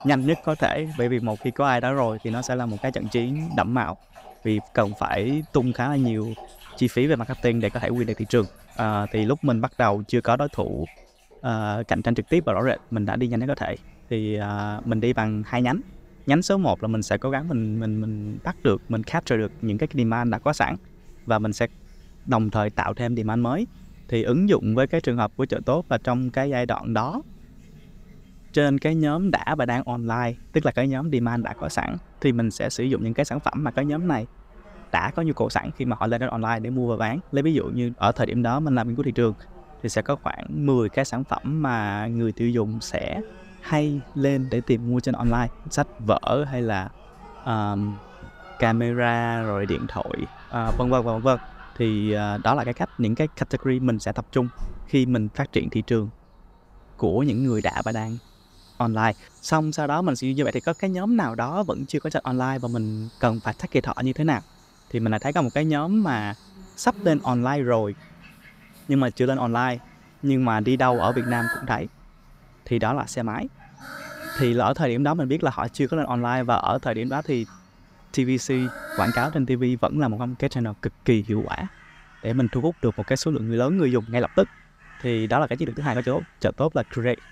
nhanh nhất có thể bởi vì một khi có ai đó rồi thì nó sẽ là một cái trận chiến đẫm mạo vì cần phải tung khá là nhiều chi phí về marketing để có thể quy được thị trường à, thì lúc mình bắt đầu chưa có đối thủ à, cạnh tranh trực tiếp và rõ rệt mình đã đi nhanh nhất có thể thì à, mình đi bằng hai nhánh nhánh số 1 là mình sẽ cố gắng mình mình mình bắt được mình capture được những cái demand đã có sẵn và mình sẽ đồng thời tạo thêm demand mới, thì ứng dụng với cái trường hợp của chợ tốt và trong cái giai đoạn đó trên cái nhóm đã và đang online, tức là cái nhóm demand đã có sẵn thì mình sẽ sử dụng những cái sản phẩm mà cái nhóm này đã có nhu cầu sẵn khi mà họ lên đến online để mua và bán. lấy ví dụ như ở thời điểm đó mình làm nghiên cứu thị trường thì sẽ có khoảng 10 cái sản phẩm mà người tiêu dùng sẽ hay lên để tìm mua trên online, sách vở hay là um, camera rồi điện thoại, vân uh, vân và vân vân thì đó là cái cách những cái category mình sẽ tập trung khi mình phát triển thị trường của những người đã và đang online, xong sau đó mình sẽ như vậy thì có cái nhóm nào đó vẫn chưa có trên online và mình cần phải thắt kỳ họ như thế nào. Thì mình lại thấy có một cái nhóm mà sắp lên online rồi nhưng mà chưa lên online, nhưng mà đi đâu ở Việt Nam cũng thấy thì đó là xe máy. Thì là ở thời điểm đó mình biết là họ chưa có lên online và ở thời điểm đó thì TVC quảng cáo trên TV vẫn là một, một cái channel cực kỳ hiệu quả để mình thu hút được một cái số lượng người lớn người dùng ngay lập tức. thì đó là cái chiến lược thứ hai của chợ tốt. chợ tốt là create